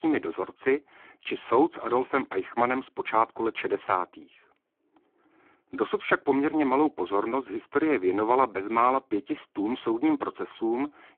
dozorci či soud s Adolfem Eichmannem z počátku let 60. Dosud však poměrně malou pozornost historie věnovala bezmála pětistům soudním procesům,